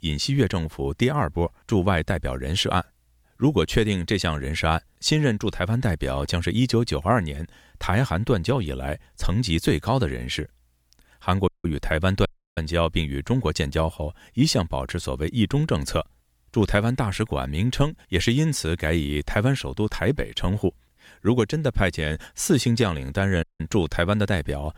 尹锡悦政府第二波驻外代表人事案。如果确定这项人事案，新任驻台湾代表将是一九九二年台韩断交以来层级最高的人士。韩国与台湾断交并与中国建交后，一向保持所谓“一中”政策。驻台湾大使馆名称也是因此改以台湾首都台北称呼。如果真的派遣四星将领担任驻台湾的代表，